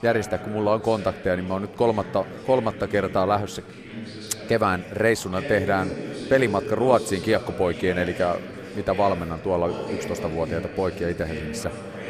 järjestää kun mulla on kontakteja, niin mä oon nyt kolmatta, kolmatta kertaa lähdössä kevään reissuna tehdään pelimatka Ruotsiin kiekkopoikien, eli mitä valmennan tuolla 11-vuotiaita poikia itä